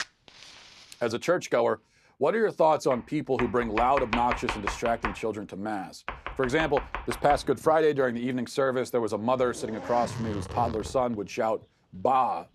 As a churchgoer, what are your thoughts on people who bring loud, obnoxious, and distracting children to Mass? For example, this past Good Friday during the evening service, there was a mother sitting across from me whose toddler son would shout, Bah,